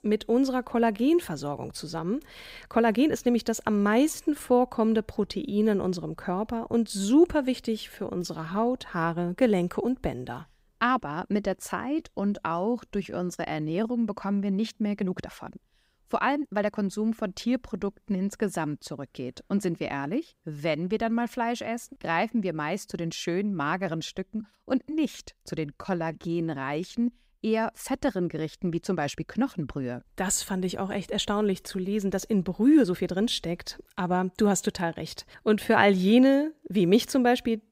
mit unserer Kollagenversorgung zusammen. Kollagen ist nämlich das am meisten vorkommende Protein in unserem Körper und super wichtig für unsere Haut, Haare, Gelenke und Bänder. Aber mit der Zeit und auch durch unsere Ernährung bekommen wir nicht mehr genug davon. Vor allem, weil der Konsum von Tierprodukten insgesamt zurückgeht. Und sind wir ehrlich, wenn wir dann mal Fleisch essen, greifen wir meist zu den schön mageren Stücken und nicht zu den kollagenreichen, eher fetteren Gerichten wie zum Beispiel Knochenbrühe. Das fand ich auch echt erstaunlich zu lesen, dass in Brühe so viel drinsteckt. Aber du hast total recht. Und für all jene, wie mich zum Beispiel,